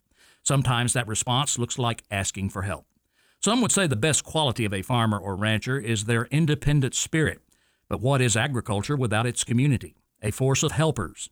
Sometimes that response looks like asking for help. Some would say the best quality of a farmer or rancher is their independent spirit. But what is agriculture without its community? A force of helpers,